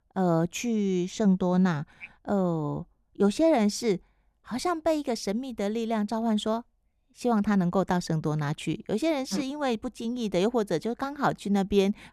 呃，去圣多纳，呃，有些人是好像被一个神秘的力量召唤说。希望他能够到圣多纳去。有些人是因为不经意的，嗯、又或者就刚好去那边